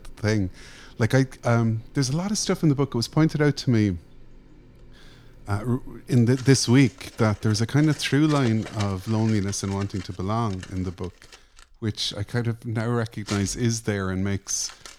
the thing like i um, there's a lot of stuff in the book that was pointed out to me uh, in the, this week that there's a kind of through line of loneliness and wanting to belong in the book which I kind of now recognize is there and makes